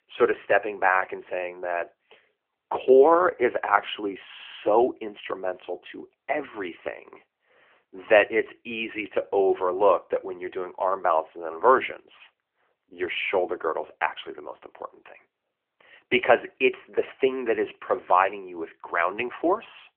sort of stepping back and saying that core is actually so instrumental to everything that it's easy to overlook that when you're doing arm balances and inversions, your shoulder girdle is actually the most important thing because it's the thing that is providing you with grounding force